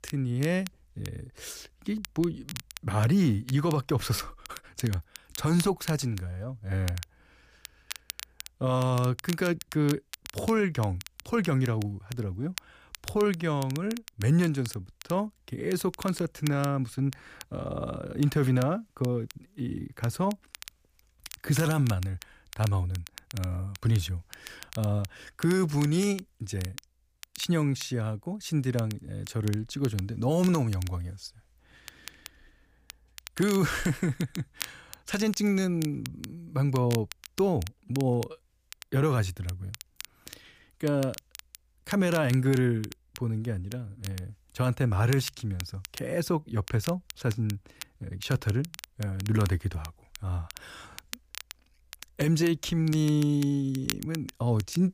니의 예. 이게 뭐, 말이 이거밖에 없어서. 제가 전속 사진가예요. 예. 네. 어, 그러니까 그 폴경, 폴경이라고 하더라고요. 폴경을 몇년 전서부터 계속 콘서트나 무슨 어, 인터뷰나 그이 가서 그 사람만을 담아오는 어, 분이죠. 어, 그분이 이제 신영 씨하고 신디랑 저를 찍어 줬는데 너무너무 영광이었어요. 그, 사진 찍는 방법도 뭐, 여러 가지더라고요. 그러니까, 카메라 앵글을 보는 게 아니라, 예, 저한테 말을 시키면서 계속 옆에서 사진 셔터를 예, 눌러 대기도 하고, 아. MJ킴님은, 어,